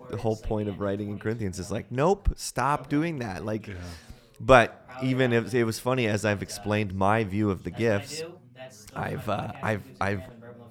the whole point of writing in Corinthians is like nope stop doing that like yeah. but even if it was funny as i've explained my view of the gifts i've uh, i've i've